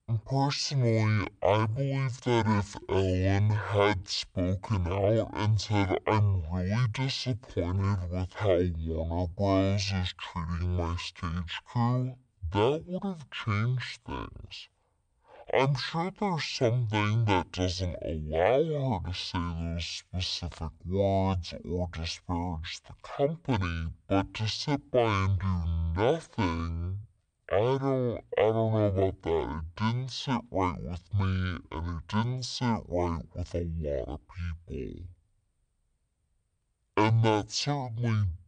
Personally, I believe that if Ellen had spoken out and said, I'm really disappointed with how Warner Bros. is treating my stage crew, that would have changed things. I'm sure there's something that doesn't allow her to say those specific words or disparage the company, but to sit by and do nothing, I don't, I don't know about that. It didn't sit right with me, and it didn't sit right with a lot of people. And that certainly